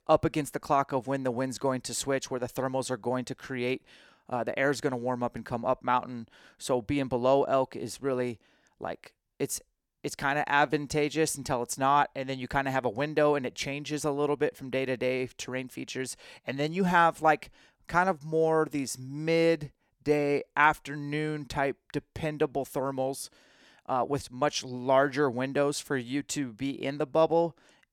up against the clock of when the wind's going to switch, where the thermals are going to create, uh, the air's going to warm up and come up mountain. So being below elk is really like it's. It's kind of advantageous until it's not and then you kind of have a window and it changes a little bit from day to day terrain features and then you have like kind of more these midday afternoon type dependable thermals uh, with much larger windows for you to be in the bubble